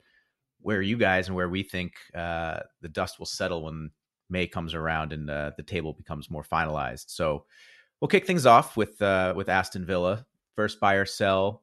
where you guys and where we think uh, the dust will settle when May comes around and uh, the table becomes more finalized. So we'll kick things off with uh, with Aston Villa first buy or sell.